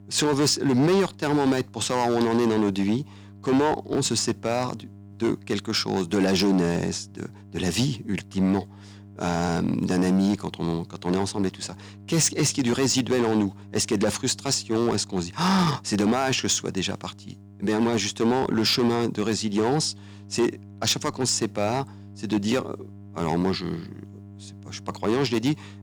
Si on veut le meilleur thermomètre pour savoir où on en est dans notre vie, comment on se sépare de quelque chose, de la jeunesse, de, de la vie ultimement, euh, d'un ami quand on, quand on est ensemble et tout ça. Qu'est-ce est-ce qu'il y a du résiduel en nous Est-ce qu'il y a de la frustration Est-ce qu'on se dit, oh, c'est dommage que je sois déjà parti ben moi, justement, le chemin de résilience, c'est, à chaque fois qu'on se sépare, c'est de dire, alors moi, je ne je, suis pas croyant, je l'ai dit,